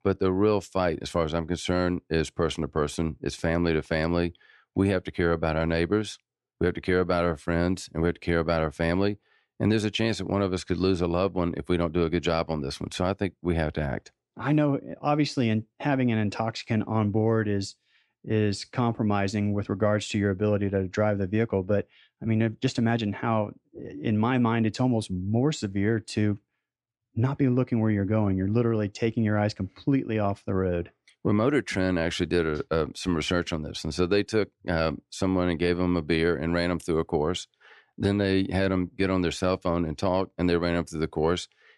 but the real fight, as far as I'm concerned, is person to person, it's family to family. We have to care about our neighbors. We have to care about our friends and we have to care about our family. And there's a chance that one of us could lose a loved one if we don't do a good job on this one. So I think we have to act. I know, obviously, having an intoxicant on board is, is compromising with regards to your ability to drive the vehicle. But I mean, just imagine how, in my mind, it's almost more severe to not be looking where you're going. You're literally taking your eyes completely off the road well, motor trend actually did a, a, some research on this, and so they took uh, someone and gave them a beer and ran them through a course. then they had them get on their cell phone and talk, and they ran them through the course.